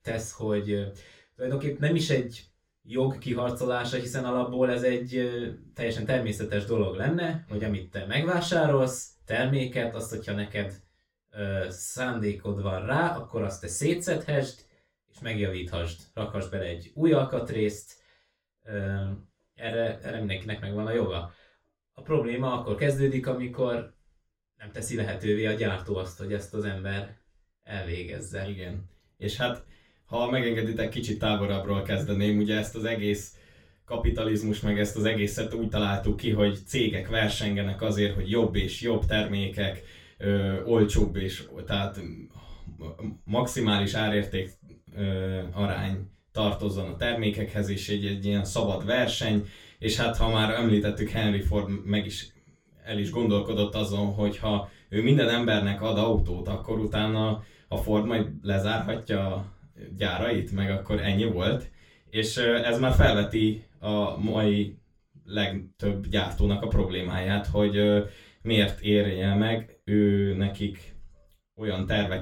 tesz, hogy tulajdonképpen nem is egy. Jog kiharcolása, hiszen alapból ez egy teljesen természetes dolog lenne, hogy amit te megvásárolsz, terméket, azt, hogyha neked ö, szándékod van rá, akkor azt te szétszedhesd és megjavíthasd. Rakass bele egy új alkatrészt, ö, erre, erre mindenkinek megvan a joga. A probléma akkor kezdődik, amikor nem teszi lehetővé a gyártó azt, hogy ezt az ember elvégezze. Igen. És hát ha megengeditek, kicsit távolabbról kezdeném, ugye ezt az egész kapitalizmus, meg ezt az egészet úgy találtuk ki, hogy cégek versengenek azért, hogy jobb és jobb termékek, ö, olcsóbb és tehát maximális árérték ö, arány tartozzon a termékekhez, és egy, egy ilyen szabad verseny, és hát ha már említettük, Henry Ford meg is el is gondolkodott azon, hogy ha ő minden embernek ad autót, akkor utána a Ford majd lezárhatja gyárait, meg akkor ennyi volt, és ez már felveti a mai legtöbb gyártónak a problémáját, hogy miért érje meg ő nekik olyan